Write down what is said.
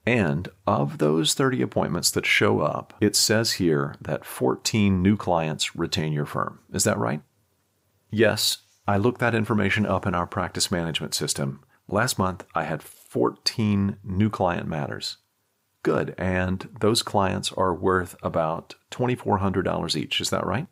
And of those 30 appointments that show up, it says here that 14 new clients retain your firm. Is that right? Yes, I looked that information up in our practice management system. Last month, I had 14 new client matters. Good, and those clients are worth about $2,400 each. Is that right?